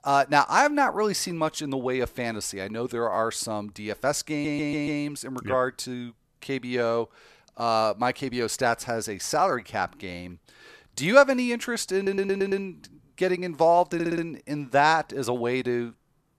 uh, now i have not really seen much in the way of fantasy i know there are some dfs games in regard yeah. to kbo uh, my kbo stats has a salary cap game do you have any interest in getting involved in, in that as a way to